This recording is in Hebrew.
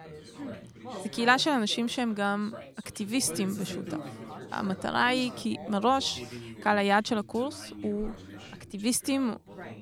זה קהילה של אנשים שהם גם אקטיביסטים בשותף. המטרה היא כי מראש קהל היעד של הקורס הוא אקטיביסטים,